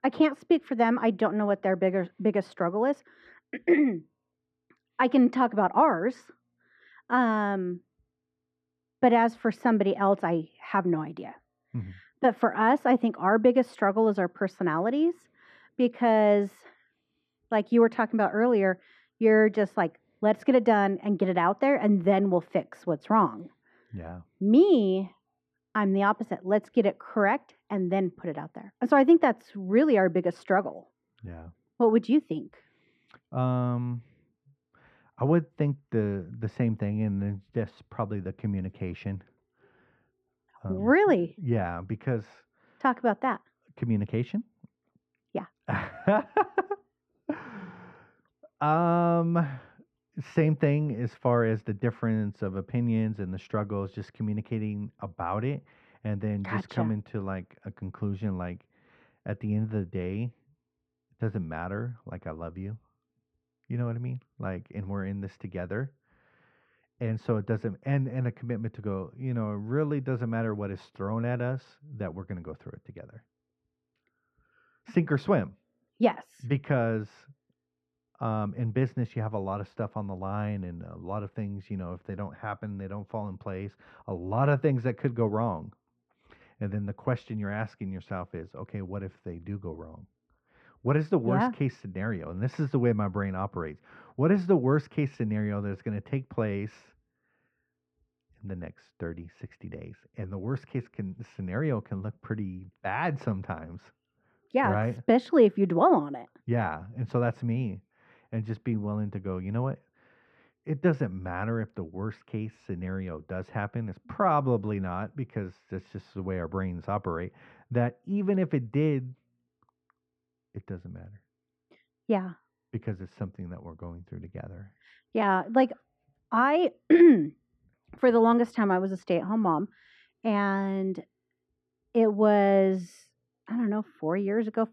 I can't speak for them. I don't know what their biggest biggest struggle is. I can talk about ours. Um but as for somebody else, I have no idea. Mm-hmm. But for us, I think our biggest struggle is our personalities because like you were talking about earlier, you're just like let's get it done and get it out there and then we'll fix what's wrong. Yeah. Me I'm the opposite. Let's get it correct and then put it out there. So I think that's really our biggest struggle. Yeah. What would you think? Um, I would think the the same thing, and then just probably the communication. Um, really. Yeah. Because. Talk about that. Communication. Yeah. um. Same thing as far as the difference of opinions and the struggles, just communicating about it and then gotcha. just coming to like a conclusion, like at the end of the day, it doesn't matter. Like, I love you. You know what I mean? Like, and we're in this together. And so it doesn't, and, and a commitment to go, you know, it really doesn't matter what is thrown at us that we're going to go through it together. Sink or swim. Yes. Because um in business you have a lot of stuff on the line and a lot of things you know if they don't happen they don't fall in place a lot of things that could go wrong and then the question you're asking yourself is okay what if they do go wrong what is the worst yeah. case scenario and this is the way my brain operates what is the worst case scenario that's going to take place in the next 30 60 days and the worst case can, the scenario can look pretty bad sometimes yeah right? especially if you dwell on it yeah and so that's me and just be willing to go. You know what? It doesn't matter if the worst-case scenario does happen. It's probably not because that's just the way our brains operate that even if it did, it doesn't matter. Yeah. Because it's something that we're going through together. Yeah, like I for the longest time I was a stay-at-home mom and it was I don't know 4 years ago,